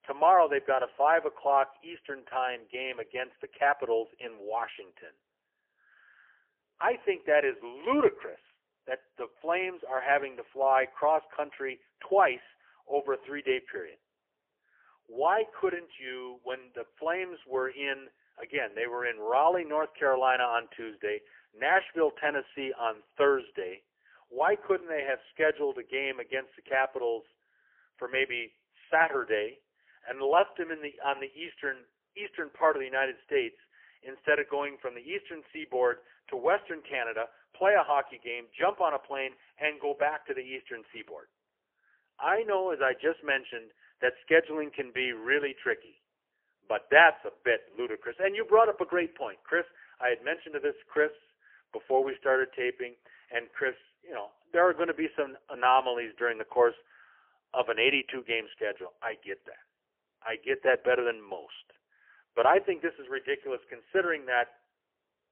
Tomorrow they've got a five o'clock Eastern time game against the Capitals in Washington. I think that is ludicrous that the Flames are having to fly cross country twice over a three day period. Why couldn't you, when the Flames were in, Again, they were in Raleigh, North Carolina on Tuesday, Nashville, Tennessee on Thursday. Why couldn't they have scheduled a game against the Capitals for maybe Saturday and left them in the, on the eastern, eastern part of the United States instead of going from the eastern seaboard to western Canada, play a hockey game, jump on a plane, and go back to the eastern seaboard? I know, as I just mentioned, that scheduling can be really tricky. But that's a bit ludicrous. And you brought up a great point, Chris. I had mentioned to this, Chris, before we started taping. And, Chris, you know, there are going to be some anomalies during the course of an 82 game schedule. I get that. I get that better than most. But I think this is ridiculous considering that